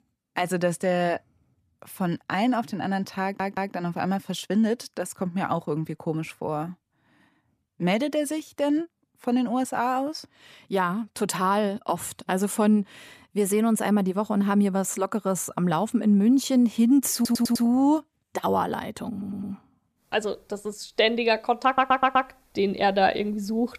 Also, dass der von einem auf den anderen Tag dann auf einmal verschwindet, das kommt mir auch irgendwie komisch vor. Meldet er sich denn von den USA aus? Ja, total oft. Also von, wir sehen uns einmal die Woche und haben hier was Lockeres am Laufen in München hin zu Dauerleitung. Also das ist ständiger Kontakt, den er da irgendwie